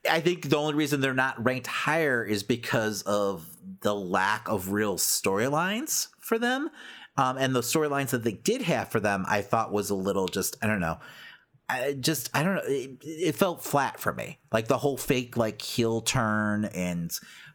i think the only reason they're not ranked higher is because of the lack of real storylines for them um and the storylines that they did have for them i thought was a little just i don't know i just i don't know it, it felt flat for me like the whole fake like heel turn and